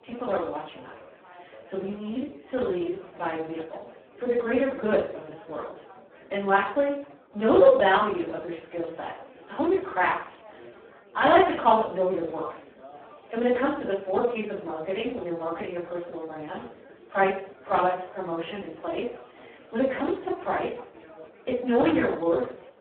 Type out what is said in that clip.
people are watching us. So we need to lead by example, for the greater good of this world and lastly know the value of your skill set own your craft i like to call it know your worth and when it comes to the four p's of marketing when you're marketing your personal brand price product promotion and place when it comes to price it's knowing your worth